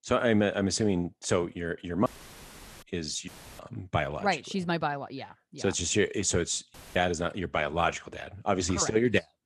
So I'm, I'm assuming, so your, your mom is your mom. Biologically. Right. She's my biological. Yeah, yeah. So it's just your, so it's dad is not your biological dad. Obviously he's still so your dad.